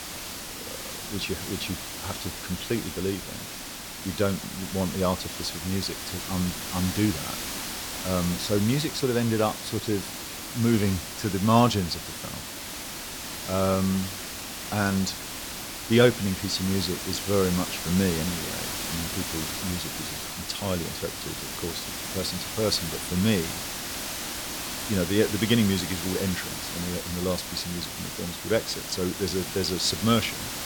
which you, which you have to completely believe in. You don't want the artifice of music to un, undo that. Um, so, music sort of ended up sort of moving to the margins of the film. Um, and the opening piece of music is very much for me, anyway. I mean, people, music is entirely interpretive, of course, it's person to person. But for me, you know, the, the beginning music is called Entrance, and the, and the last piece of music in the film is called Exit. So, there's a, there's a submersion.